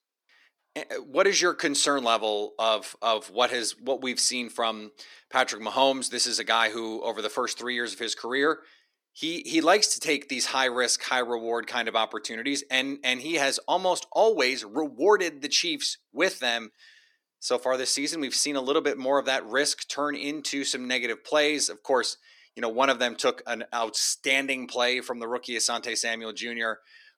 what is your concern level of of what has what we've seen from Patrick Mahomes this is a guy who over the first 3 years of his career he he likes to take these high risk high reward kind of opportunities and and he has almost always rewarded the chiefs with them so far this season we've seen a little bit more of that risk turn into some negative plays of course you know one of them took an outstanding play from the rookie Asante Samuel Jr